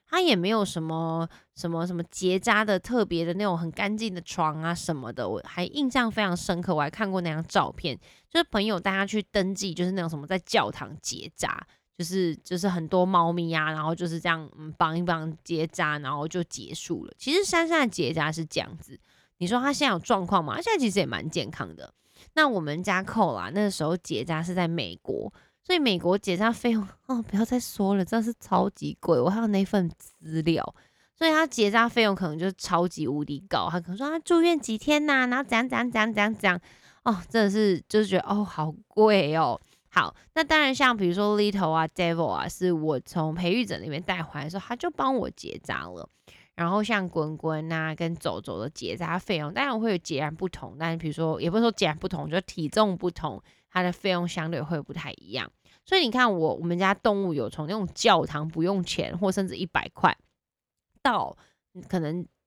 他也没有什么什么什么结扎的特别的那种很干净的床啊什么的，我还印象非常深刻，我还看过那张照片，就是朋友带他去登记，就是那种什么在教堂结扎，就是就是很多猫咪呀、啊，然后就是这样嗯帮一帮结扎，然后就结束了。其实珊珊的结扎是这样子，你说他现在有状况吗？他现在其实也蛮健康的。那我们家扣啦、啊，那个时候结扎是在美国，所以美国结扎费用哦，不要再说了，真的是超级贵。我还有那份资料，所以他结扎费用可能就是超级无敌高，他可能说他住院几天呐、啊，然后怎样怎样怎样怎样怎样，哦，真的是就是觉得哦好贵哦。好，那当然像比如说 Little 啊，Devil 啊，是我从培育者那边带回来的时候，他就帮我结扎了。然后像滚滚啊，跟走走的结扎费用，当然会有截然不同。但是比如说，也不是说截然不同，就体重不同，它的费用相对会不太一样。所以你看我，我我们家动物有从那种教堂不用钱，或甚至一百块，到可能